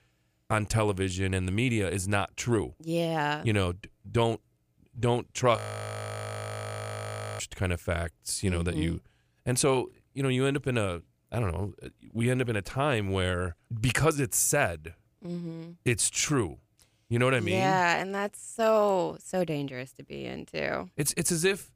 on television and the media is not true yeah you know don't don't trust researched kind of facts you know mm-hmm. that you and so you know you end up in a i don't know we end up in a time where because it's said mm-hmm. it's true you know what i mean yeah and that's so so dangerous to be into it's it's as if